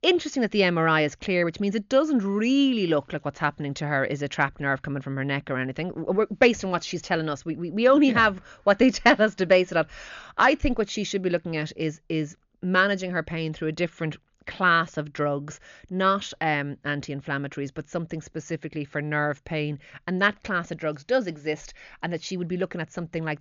Interesting that the MRI is clear, which means it doesn't really look like what's happening to her is a trapped nerve coming from her neck or anything. Based on what she's telling us, we we, we only yeah. have what they tell us to base it on. I think what she should be looking at is is managing her pain through a different class of drugs not um, anti-inflammatories but something specifically for nerve pain and that class of drugs does exist and that she would be looking at something